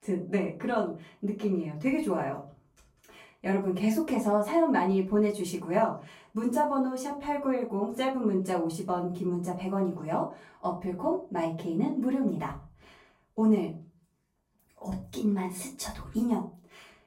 네, 그런 느낌이에요. 되게 좋아요. 여러분 계속해서 사연 많이 보내주시고요. 문자 번호 샵8 9 1 0 짧은 문자 50원 긴 문자 100원이고요. 어플콩 마이케이는 무료입니다. 오늘 옷긴만 스쳐도 인연.